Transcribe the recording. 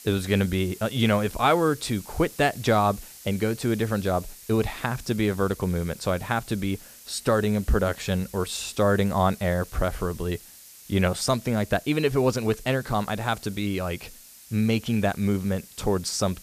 It was going to be uh, you know, if I were to quit that job and go to a different job, it would have to be a vertical movement. So I'd have to be starting in production or starting on air, preferably, you know, something like that. Even if it wasn't with intercom, I'd have to be like making that movement towards some